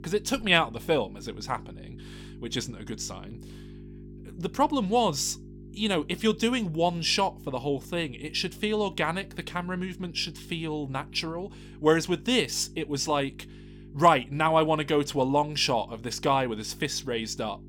it took me out of the film as it was happening which isn't a good sign. The problem was you know, if you're doing one shot for the whole thing, it should feel organic. The camera movement should feel natural. Whereas with this, it was like, right, now I want to go to a long shot of this guy with his fist raised up